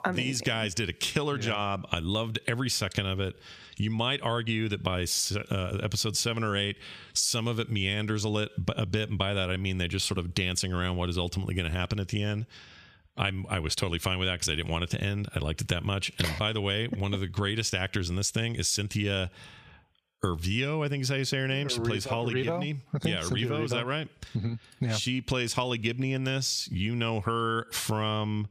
these guys did a killer yeah. job. I loved every second of it. You might argue that by uh, episode seven or eight, some of it meanders a lit a bit, and by that I mean they are just sort of dancing around what is ultimately going to happen at the end. I I was totally fine with that because I didn't want it to end. I liked it that much. And by the way, one of the greatest actors in this thing is Cynthia. Or Vio, I think is how you say her name. She or plays Reva, Holly Rito, Gibney. I think yeah, Revo is that right? Mm-hmm. Yeah. She plays Holly Gibney in this. You know her from